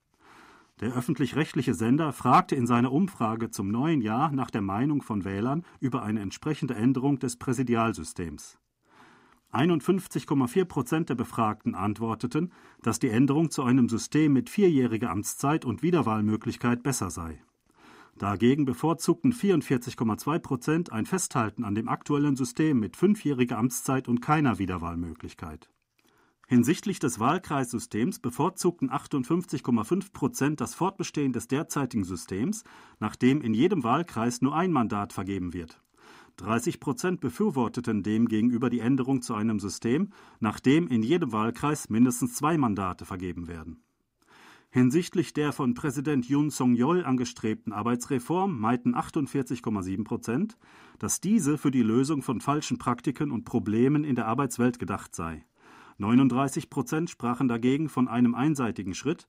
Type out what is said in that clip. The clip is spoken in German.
Der öffentlich rechtliche Sender fragte in seiner Umfrage zum neuen Jahr nach der Meinung von Wählern über eine entsprechende Änderung des Präsidialsystems. 51,4 Prozent der Befragten antworteten, dass die Änderung zu einem System mit vierjähriger Amtszeit und Wiederwahlmöglichkeit besser sei. Dagegen bevorzugten 44,2 Prozent ein Festhalten an dem aktuellen System mit fünfjähriger Amtszeit und keiner Wiederwahlmöglichkeit. Hinsichtlich des Wahlkreissystems bevorzugten 58,5 Prozent das Fortbestehen des derzeitigen Systems, nachdem in jedem Wahlkreis nur ein Mandat vergeben wird. 30 Prozent befürworteten demgegenüber die Änderung zu einem System, nachdem in jedem Wahlkreis mindestens zwei Mandate vergeben werden. Hinsichtlich der von Präsident Yun Song-yol angestrebten Arbeitsreform meinten 48,7 Prozent, dass diese für die Lösung von falschen Praktiken und Problemen in der Arbeitswelt gedacht sei. 39 Prozent sprachen dagegen von einem einseitigen Schritt,